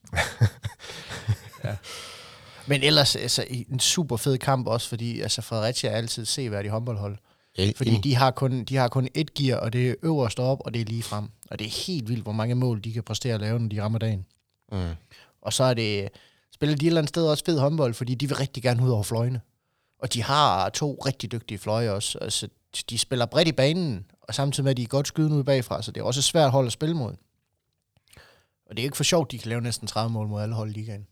ja. Men ellers, altså en super fed kamp også, fordi altså, Fredericia er altid se, værd de håndboldholder. E, e. Fordi de har, kun, de har kun ét gear, og det er øverst op, og det er lige frem. Og det er helt vildt, hvor mange mål de kan præstere at lave, når de rammer dagen. Mm. Og så er det, spiller de et eller andet sted også fed håndbold, fordi de vil rigtig gerne ud over fløjene. Og de har to rigtig dygtige fløje også. så altså, de spiller bredt i banen, og samtidig med, at de er godt skyde ud bagfra, så det er også svært at holde at mod. Og det er ikke for sjovt, de kan lave næsten 30 mål mod alle hold lige igen.